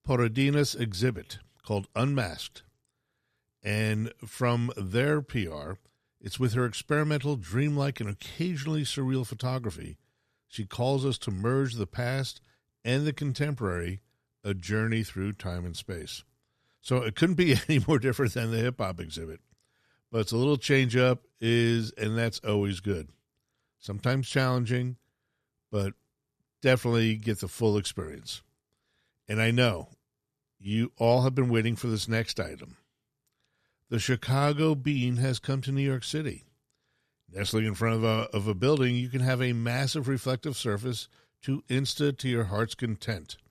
porodina's exhibit called unmasked and from their pr. It's with her experimental, dreamlike, and occasionally surreal photography. She calls us to merge the past and the contemporary a journey through time and space. So it couldn't be any more different than the hip hop exhibit. But it's a little change up is and that's always good. Sometimes challenging, but definitely get the full experience. And I know you all have been waiting for this next item. The Chicago Bean has come to New York City, nestling in front of a, of a building. You can have a massive reflective surface to insta to your heart's content.